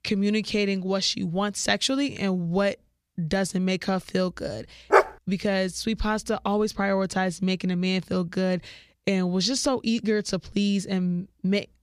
communicating what she wants sexually and what doesn't make her feel good. Because Sweet Pasta always prioritized making a man feel good. And was just so eager to please and make,